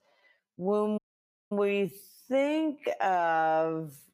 when we think of